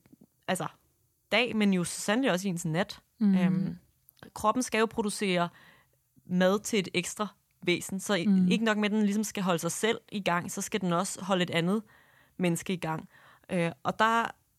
altså, dag, men jo sandelig også i en sådan nat. Mm-hmm. Øhm, kroppen skal jo producere mad til et ekstra væsen, så mm. ikke nok med, at den ligesom skal holde sig selv i gang, så skal den også holde et andet menneske i gang. Øh, og der